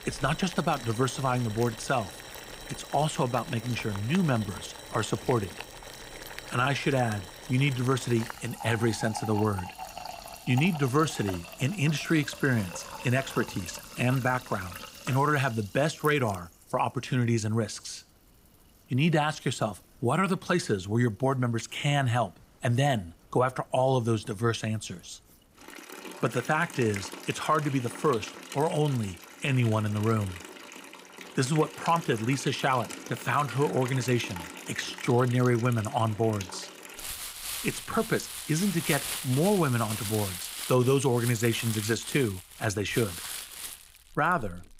It's not just about diversifying the board itself, it's also about making sure new members are supported. And I should add, you need diversity in every sense of the word you need diversity in industry experience in expertise and background in order to have the best radar for opportunities and risks you need to ask yourself what are the places where your board members can help and then go after all of those diverse answers but the fact is it's hard to be the first or only anyone in the room this is what prompted lisa shallet to found her organization extraordinary women on boards its purpose isn't to get more women onto boards, though those organizations exist too, as they should. Rather,